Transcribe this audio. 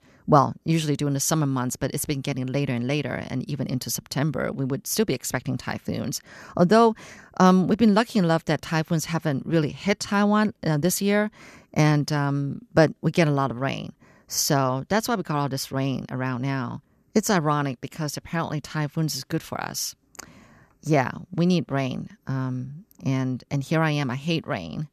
Well, usually during the summer months, but it's been getting later and later. And even into September, we would still be expecting typhoons. Although um, we've been lucky enough that typhoons haven't really hit Taiwan uh, this year. And, um, but we get a lot of rain. So that's why we got all this rain around now. It's ironic because apparently typhoons is good for us. Yeah, we need rain. Um, and, and here I am. I hate rain.